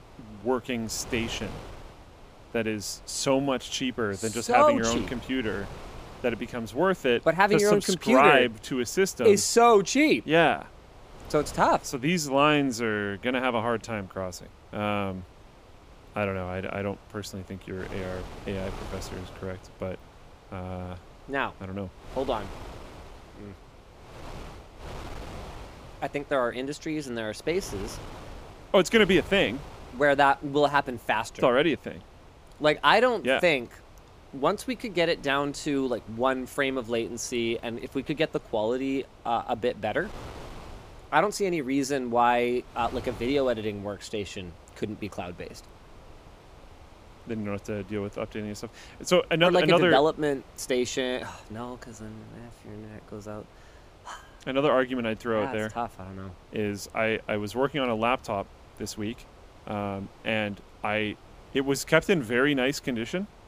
working station that is so much cheaper than just so having your cheap. own computer that it becomes worth it but having to your own subscribe computer to a system is so cheap yeah so it's tough so these lines are going to have a hard time crossing um, i don't know I, I don't personally think your ai, AI professor is correct but uh, now i don't know hold on I think there are industries and there are spaces. Oh, it's going to be a thing where that will happen faster. It's already a thing. Like, I don't yeah. think once we could get it down to like one frame of latency, and if we could get the quality uh, a bit better, I don't see any reason why, uh, like, a video editing workstation couldn't be cloud based. They don't have to deal with updating and stuff. So another or like a another, development station. Oh, no, because then eh, if your internet goes out. another argument I'd throw yeah, out there. It's tough. I don't know. Is I, I was working on a laptop this week, um, and I it was kept in very nice condition.